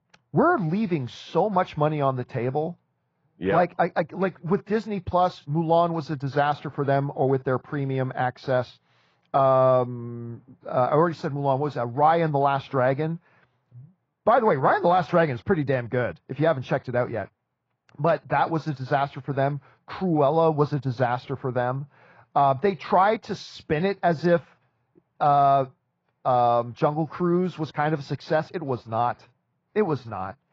we're leaving so much money on the table. Yep. Like I, I, like with Disney Plus, Mulan was a disaster for them, or with their premium access. Um, uh, I already said Mulan. What was that? Ryan the Last Dragon. By the way, Ryan the Last Dragon is pretty damn good if you haven't checked it out yet. But that was a disaster for them. Cruella was a disaster for them. Uh, they tried to spin it as if uh, um, Jungle Cruise was kind of a success, it was not. It was not.